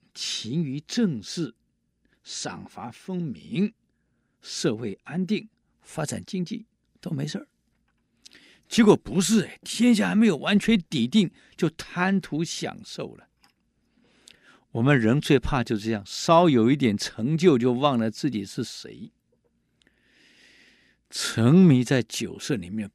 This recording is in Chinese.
勤于政事，赏罚分明，社会安定，发展经济都没事儿。结果不是天下还没有完全抵定，就贪图享受了。我们人最怕就是这样，稍有一点成就就忘了自己是谁，沉迷在酒色里面